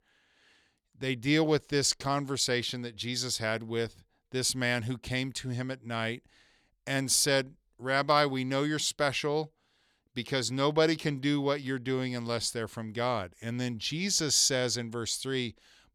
They deal with this conversation that Jesus had with this man who came to him at night and said, Rabbi, we know you're special because nobody can do what you're doing unless they're from God. And then Jesus says in verse 3